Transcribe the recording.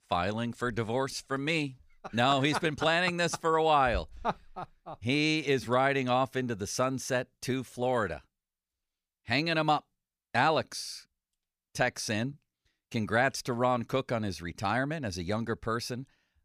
filing for divorce from me. No, he's been planning this for a while. He is riding off into the sunset to Florida, hanging him up. Alex texts in, "Congrats to Ron Cook on his retirement as a younger person."